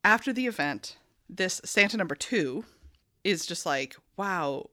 after the event this santa number two is just like wow